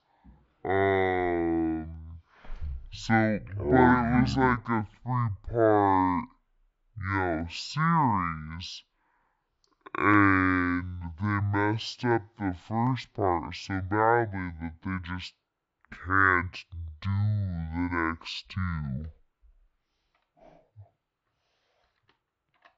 Um so but it was it. like a three part, you know, series and they messed up the first part so badly that they just can't do the next two.